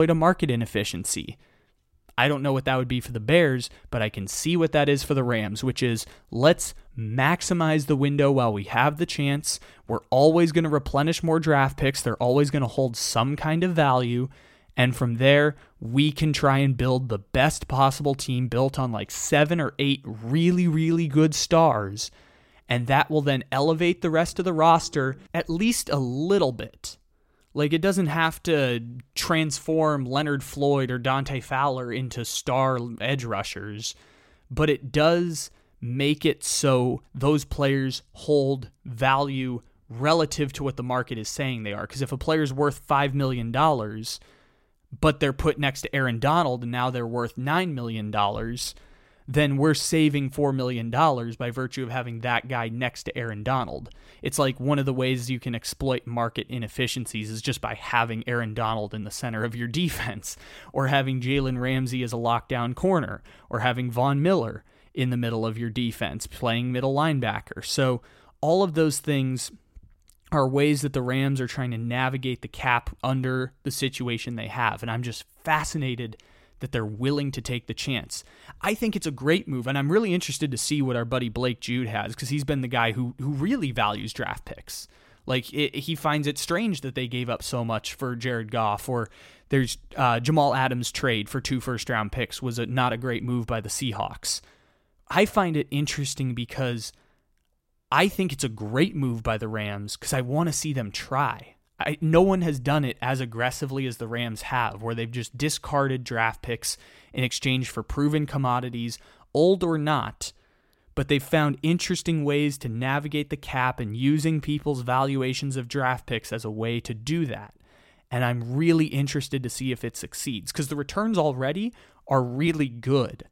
a market inefficiency. I don't know what that would be for the Bears, but I can see what that is for the Rams, which is let's maximize the window while we have the chance. We're always going to replenish more draft picks, they're always going to hold some kind of value. And from there, we can try and build the best possible team built on like seven or eight really, really good stars and that will then elevate the rest of the roster at least a little bit. Like it doesn't have to transform Leonard Floyd or Dante Fowler into star edge rushers, but it does make it so those players hold value relative to what the market is saying they are because if a player is worth 5 million dollars but they're put next to Aaron Donald and now they're worth 9 million dollars, then we're saving $4 million by virtue of having that guy next to Aaron Donald. It's like one of the ways you can exploit market inefficiencies is just by having Aaron Donald in the center of your defense, or having Jalen Ramsey as a lockdown corner, or having Vaughn Miller in the middle of your defense playing middle linebacker. So all of those things are ways that the Rams are trying to navigate the cap under the situation they have. And I'm just fascinated. That they're willing to take the chance. I think it's a great move, and I'm really interested to see what our buddy Blake Jude has because he's been the guy who, who really values draft picks. Like, it, he finds it strange that they gave up so much for Jared Goff, or there's uh, Jamal Adams' trade for two first round picks was a, not a great move by the Seahawks. I find it interesting because I think it's a great move by the Rams because I want to see them try. I, no one has done it as aggressively as the Rams have, where they've just discarded draft picks in exchange for proven commodities, old or not, but they've found interesting ways to navigate the cap and using people's valuations of draft picks as a way to do that. And I'm really interested to see if it succeeds because the returns already are really good.